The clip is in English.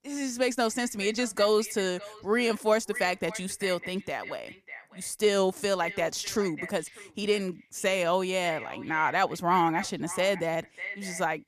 This just makes no sense to me. It just goes to reinforce the fact that you still think that way you still feel like that's true because he didn't say oh yeah like nah that was wrong i shouldn't have said that he was just like